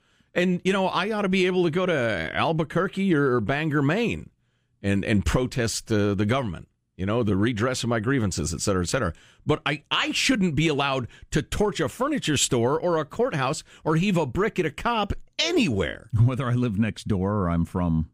And you know, I ought to be able to go to Albuquerque or Bangor, Maine, and and protest uh, the government you know the redress of my grievances et cetera et cetera but I, I shouldn't be allowed to torch a furniture store or a courthouse or heave a brick at a cop anywhere whether i live next door or i'm from